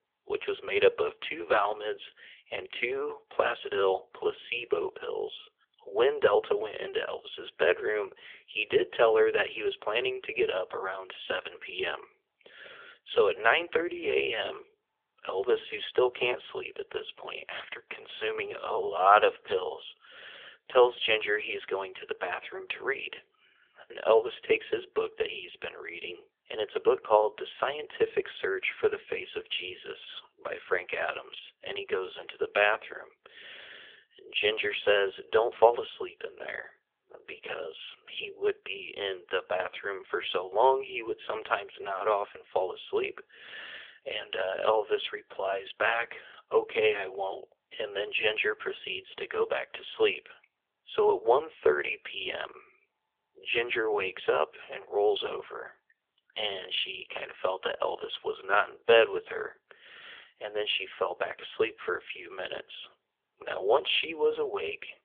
which was made up of two valmids and two placidil placebo pills. when delta went into elvis's bedroom he did tell her that he was planning to get up around seven pm so at nine thirty am elvis who still can't sleep at this point after consuming a lot of pills tells ginger he's going to the bathroom to read. Elvis takes his book that he's been reading and it's a book called The Scientific Search for the Face of Jesus by Frank Adams and he goes into the bathroom and Ginger says don't fall asleep in there because he would be in the bathroom for so long he would sometimes nod off and fall asleep and uh, Elvis replies back okay i won't and then Ginger proceeds to go back to sleep so at 30 p.m. Ginger wakes up and rolls over and she kind of felt that Elvis was not in bed with her and then she fell back asleep for a few minutes. Now once she was awake,